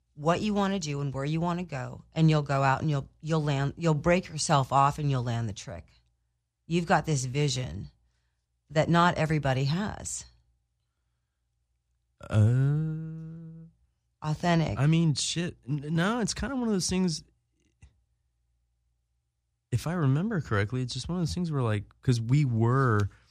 what you want to do and where you want to go and you'll go out and you'll you'll land you'll break yourself off and you'll land the trick you've got this vision that not everybody has uh, authentic i mean shit no it's kind of one of those things if i remember correctly it's just one of those things where like cuz we were